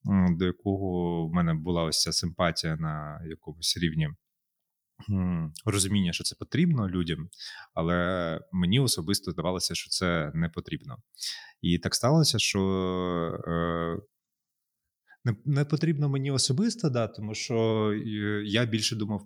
до якого в мене була ось ця симпатія на якомусь рівні. Розуміння, що це потрібно людям, але мені особисто здавалося, що це не потрібно, і так сталося. що не потрібно мені особисто да, тому що я більше думав